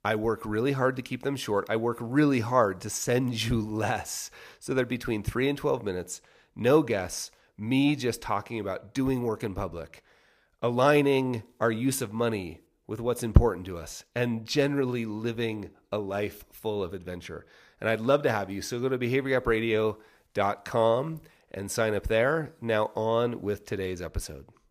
I work really hard to keep them short. I work really hard to send you less, so they're between three and twelve minutes. No guests. Me just talking about doing work in public, aligning our use of money. With what's important to us and generally living a life full of adventure. And I'd love to have you. So go to BehaviorUpRadio.com and sign up there. Now, on with today's episode.